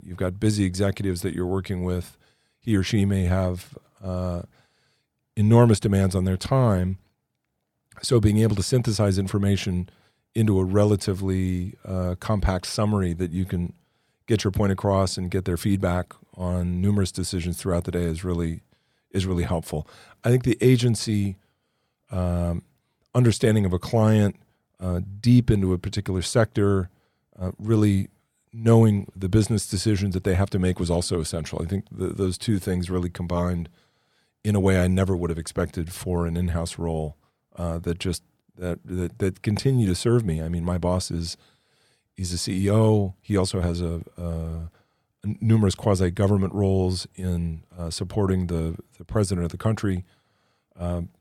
you've got busy executives that you're working with. He or she may have. Uh, enormous demands on their time, so being able to synthesize information into a relatively uh, compact summary that you can get your point across and get their feedback on numerous decisions throughout the day is really is really helpful. I think the agency um, understanding of a client uh, deep into a particular sector, uh, really knowing the business decisions that they have to make, was also essential. I think th- those two things really combined. In a way, I never would have expected for an in-house role uh, that just that, that that continue to serve me. I mean, my boss is he's a CEO. He also has a, a numerous quasi-government roles in uh, supporting the, the president of the country. Uh,